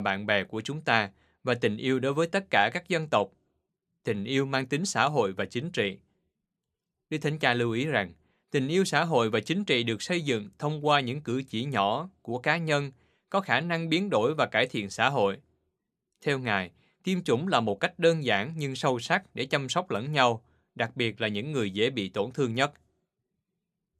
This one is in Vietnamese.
bạn bè của chúng ta, và tình yêu đối với tất cả các dân tộc, tình yêu mang tính xã hội và chính trị. Đức Thánh Cha lưu ý rằng, tình yêu xã hội và chính trị được xây dựng thông qua những cử chỉ nhỏ của cá nhân có khả năng biến đổi và cải thiện xã hội. Theo Ngài, tiêm chủng là một cách đơn giản nhưng sâu sắc để chăm sóc lẫn nhau, đặc biệt là những người dễ bị tổn thương nhất.